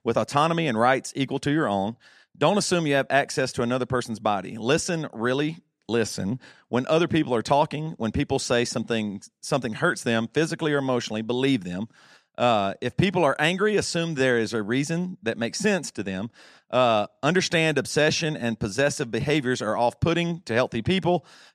with autonomy and rights equal to your own don 't assume you have access to another person 's body. listen, really, listen when other people are talking when people say something something hurts them physically or emotionally, believe them. Uh, if people are angry, assume there is a reason that makes sense to them. Uh, understand obsession and possessive behaviors are off-putting to healthy people